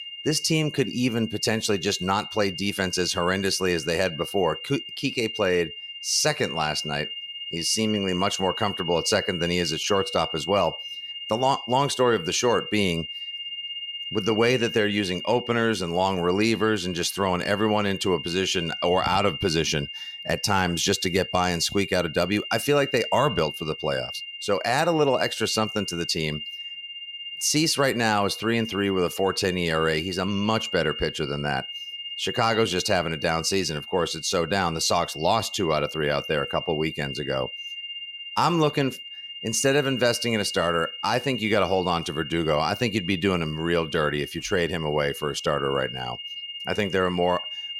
This team could even potentially just not play defense as horrendously as they had before. Kike played second last night. He's seemingly much more comfortable at second than he is at shortstop as well. The long, long story of the short being with the way that they're using openers and long relievers and just throwing everyone into a position or out of position at times just to get by and squeak out a W, I feel like they are built for the playoffs. So add a little extra something to the team. Cease right now is three and three with a four ten ERA. He's a much better pitcher than that. Chicago's just having a down season. Of course, it's so down. The Sox lost two out of three out there a couple weekends ago. I'm looking f- instead of investing in a starter. I think you got to hold on to Verdugo. I think you'd be doing him real dirty if you trade him away for a starter right now. I think there are more